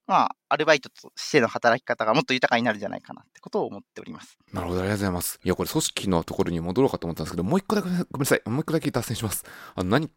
よっっっっててててアルバイトとしての働き方ががもっと豊かになるんじゃないかななななるるじゃいいいを思おりりまますすほどありがとうございますいや、これ、組織のところに戻ろうかと思ったんですけど、もう一個だけ、ごめんなさい。もう一個だけ脱線します。あ何